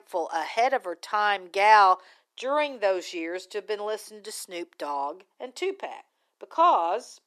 ahead of her time gal. During those years, to have been listening to Snoop Dogg and Tupac because